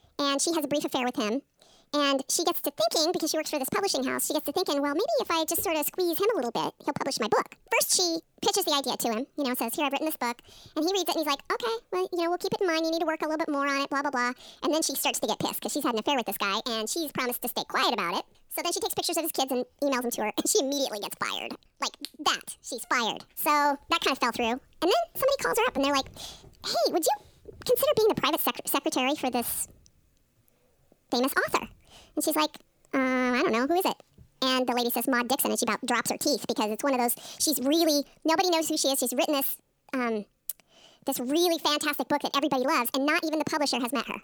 And she has a brief affair with him. And she gets to thinking, because she works for this publishing house, she gets to thinking, well, maybe if I just sort of squeeze him a little bit, he'll publish my book. First, she pitches the idea to him, you know, says, Here, I've written this book. And he reads it and he's like, okay, well, you know, we'll keep it in mind. You need to work a little bit more on it, blah, blah, blah. And then she starts to get pissed because she's had an affair with this guy and she's promised to stay quiet about it. So then she takes pictures of his kids and emails them to her and she immediately gets fired. Like that. She's fired. So that kind of fell through. And then somebody calls her up and they're like, hey, would you consider being the private sec- secretary for this? famous author and she's like uh, i don't know who is it and the lady says maud dixon and she about drops her teeth because it's one of those she's really nobody knows who she is she's written this um, this really fantastic book that everybody loves and not even the publisher has met her